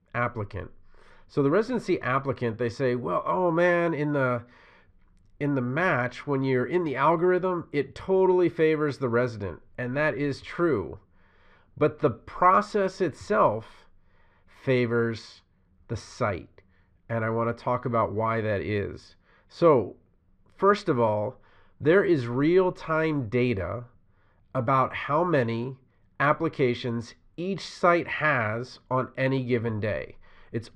applicant. So the residency applicant, they say, well, oh man, in the in the match when you're in the algorithm, it totally favors the resident, and that is true. But the process itself favors the site, and I want to talk about why that is. So, first of all, there is real-time data about how many applications each site has on any given day it's